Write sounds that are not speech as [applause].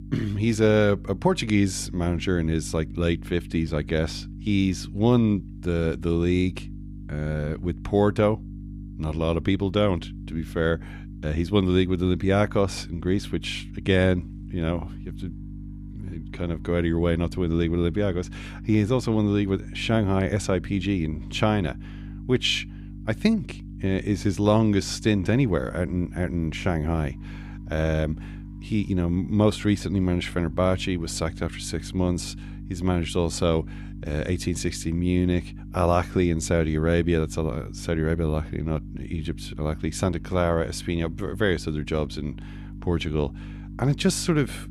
Um, [clears throat] he's a, a Portuguese manager in his like late fifties, I guess. He's won the the league uh, with Porto. Not a lot of people don't, to be fair. Uh, he's won the league with Olympiakos in Greece, which, again, you know, you have to kind of go out of your way not to win the league with Olympiakos. He has also won the league with Shanghai SIPG in China, which I think uh, is his longest stint anywhere out in, out in Shanghai. Um, he, you know, most recently managed Fenerbahce, was sacked after six months. He's managed also uh, 1860 Munich, Al in Saudi Arabia. That's a, uh, Saudi Arabia, likely not Egypt, likely Santa Clara, Espina, various other jobs in Portugal. And it just sort of